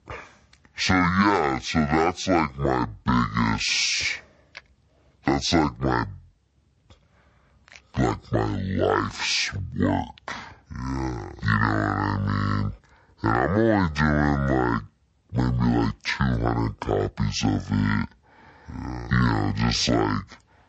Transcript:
so yeah. So that's like my biggest, that's like my, like my life's work. Yeah. You know what I mean? and i'm only doing like maybe like 200 copies of it yeah. you know just like